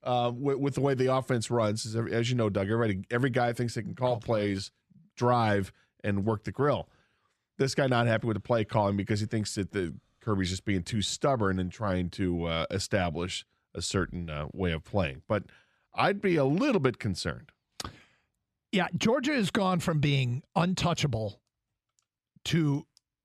uh, with, with the way the offense runs. As, every, as you know, Doug, everybody, every guy thinks they can call plays, drive, and work the grill. This guy not happy with the play calling because he thinks that the Kirby's just being too stubborn and trying to uh, establish a certain uh, way of playing. But I'd be a little bit concerned. Yeah. Georgia has gone from being untouchable to,